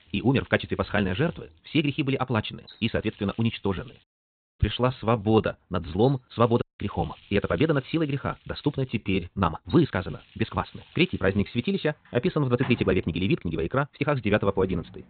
и умер в качестве пасхальной жертвы, все грехи были оплачены и, соответственно, уничтожены. пришла свобода над злом, свобода грехом. И эта победа над силой греха доступна теперь нам» вы сказано бесквасны. Третий праздник святилища описан в 23 главе книги Левит, книги Ваекра, в стихах с 9 по 11.